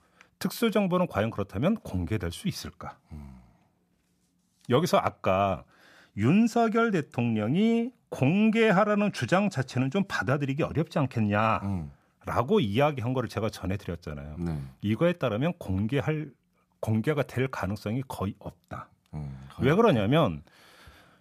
특수정보는 과연 그렇다면 공개될 수 있을까? 음. 여기서 아까 윤석열 대통령이 공개하라는 주장 자체는 좀 받아들이기 어렵지 않겠냐. 음. 라고 이야기한 거를 제가 전해드렸잖아요 네. 이거에 따르면 공개할 공개가 될 가능성이 거의 없다 네, 거의 왜 그러냐면